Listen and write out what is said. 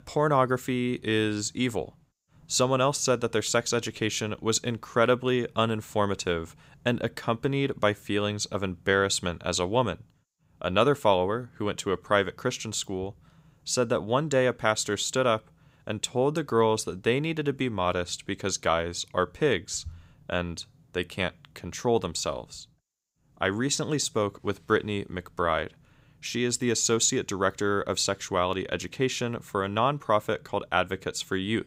pornography is evil. Someone else said that their sex education was incredibly uninformative and accompanied by feelings of embarrassment as a woman. Another follower, who went to a private Christian school, said that one day a pastor stood up. And told the girls that they needed to be modest because guys are pigs and they can't control themselves. I recently spoke with Brittany McBride. She is the Associate Director of Sexuality Education for a nonprofit called Advocates for